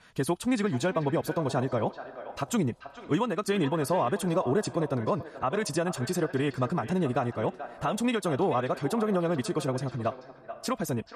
계속 총리직을 유지할 방법이 없었던 것이 아닐까요? 박중희님, 의원 내각제인 일본에서 아베 총리가 오래 집권했다는 건 아베를 지지하는 정치 세력들이 그만큼 많다는 얘기가 아닐까요? 다음 총리 결정에도 아베가 결정적인 영향을 미칠 것이라고 생각합니다. 7584님,